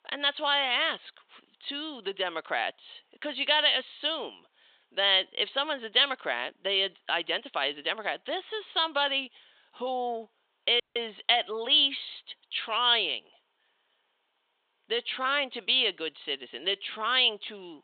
and that's why i ask to the democrats because you got to assume that if someone's a democrat they ad- identify as a democrat this is somebody who is at least trying they're trying to be a good citizen. They're trying to